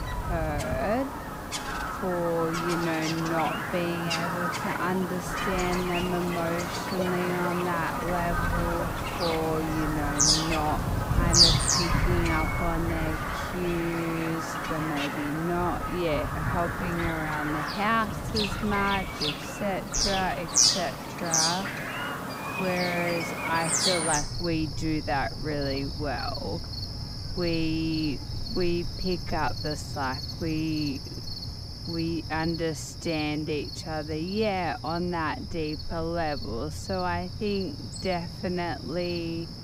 heard for you know not being able to understand them emotionally on that level for you know not kind of picking up on their cues for maybe not yeah helping around the house as much etc cetera, etc cetera. whereas i feel like we do that really well we we pick up the slack we we understand each other yeah on that deeper level so i think definitely